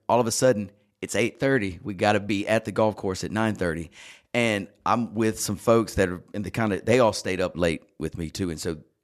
All of a sudden, it's eight thirty. We got to be at the golf course at nine thirty, and I'm with some folks that are in the kind of they all stayed up late with me too, and so